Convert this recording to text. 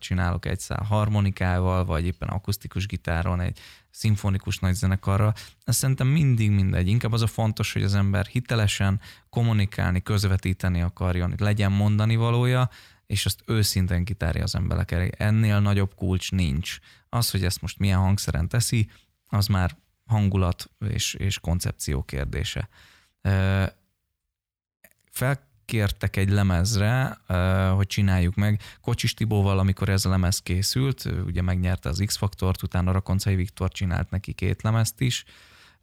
csinálok egyszer harmonikával, vagy éppen akusztikus gitáron egy szimfonikus nagy zenekarral. Ez szerintem mindig mindegy. Inkább az a fontos, hogy az ember hitelesen kommunikálni, közvetíteni akarjon, hogy legyen mondani valója, és azt őszintén kitárja az emberek elé. Ennél nagyobb kulcs nincs. Az, hogy ezt most milyen hangszeren teszi, az már hangulat és, és koncepció kérdése. Fel kértek egy lemezre, hogy csináljuk meg. Kocsis Tibóval, amikor ez a lemez készült, ugye megnyerte az X-Faktort, utána Rakoncai Viktor csinált neki két lemezt is,